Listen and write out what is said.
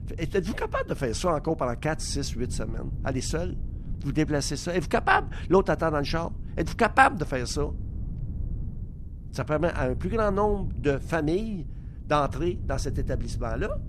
fait, Êtes-vous capable de faire ça encore pendant quatre, six, huit semaines Aller seul Vous déplacez ça Êtes-vous êtes capable L'autre attend dans le char. Êtes-vous êtes capable de faire ça Ça permet à un plus grand nombre de familles d'entrer dans cet établissement-là.